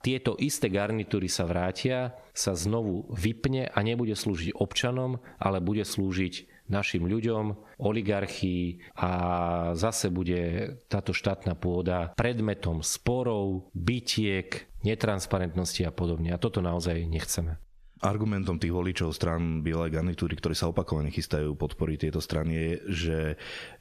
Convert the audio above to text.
tieto isté garnitúry sa vrátia, sa znovu vypne a nebude slúžiť občanom, ale bude slúžiť našim ľuďom, oligarchii a zase bude táto štátna pôda predmetom sporov, bytiek, netransparentnosti a podobne. A toto naozaj nechceme. Argumentom tých voličov strán bielej garnitúry, ktorí sa opakovane chystajú podporiť tieto strany, je, že